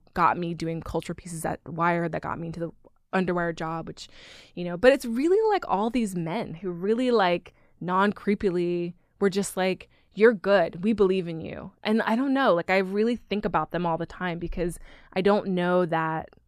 got me doing culture pieces at Wired that got me into the underwear job, which you know. But it's really like all these men who really like non creepily were just like. You're good. We believe in you. And I don't know. Like, I really think about them all the time because I don't know that